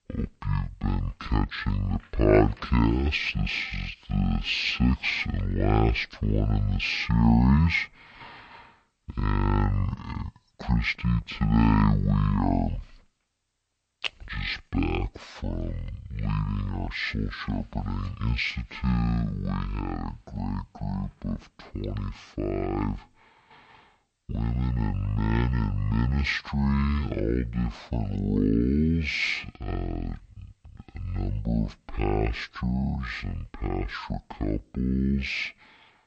Hope you've been catching the podcast. This is the sixth and last one in the series. And, Christy, today we are just back from leading our Soul Shepherding Institute. We had a great group of 25 women and men in ministry, all different roles, a number of pastors and pastor couples,